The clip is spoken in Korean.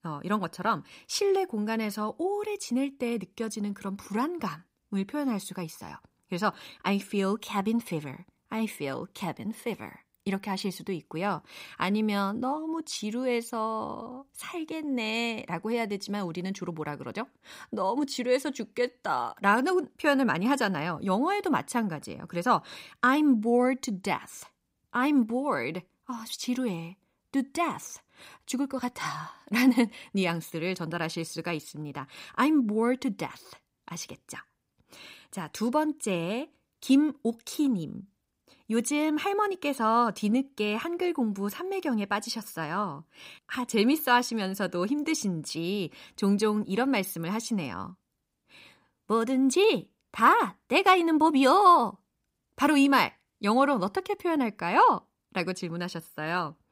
어, 이런 것처럼, 실내 공간에서 오래 지낼 때 느껴지는 그런 불안감을 표현할 수가 있어요. 그래서, I feel cabin fever. I feel cabin fever. 이렇게 하실 수도 있고요. 아니면, 너무 지루해서 살겠네. 라고 해야 되지만, 우리는 주로 뭐라 그러죠? 너무 지루해서 죽겠다. 라는 표현을 많이 하잖아요. 영어에도 마찬가지예요. 그래서, I'm bored to death. I'm bored. 아, 지루해. to death. 죽을 것 같아. 라는 뉘앙스를 전달하실 수가 있습니다. I'm bored to death. 아시겠죠? 자, 두 번째, 김옥희님. 요즘 할머니께서 뒤늦게 한글 공부 삼매경에 빠지셨어요. 아, 재밌어 하시면서도 힘드신지 종종 이런 말씀을 하시네요. 뭐든지 다 내가 있는 법이요. 바로 이 말, 영어로는 어떻게 표현할까요? 라고 질문하셨어요.